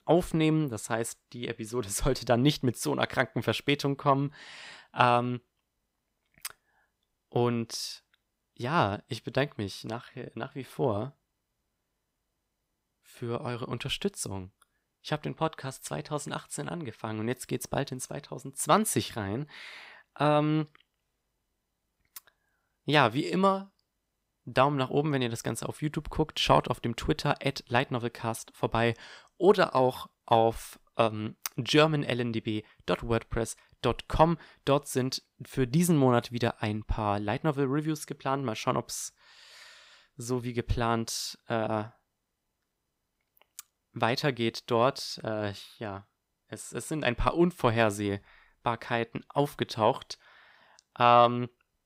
aufnehmen. Das heißt, die Episode sollte dann nicht mit so einer kranken Verspätung kommen. Ähm, und ja, ich bedanke mich nach, nach wie vor für eure Unterstützung. Ich habe den Podcast 2018 angefangen und jetzt geht es bald in 2020 rein. Ähm, ja, wie immer. Daumen nach oben, wenn ihr das Ganze auf YouTube guckt. Schaut auf dem Twitter at Lightnovelcast vorbei oder auch auf ähm, GermanLNDB.WordPress.com. Dort sind für diesen Monat wieder ein paar Lightnovel Reviews geplant. Mal schauen, ob es so wie geplant äh, weitergeht dort. Äh, ja, es, es sind ein paar Unvorhersehbarkeiten aufgetaucht. Ähm.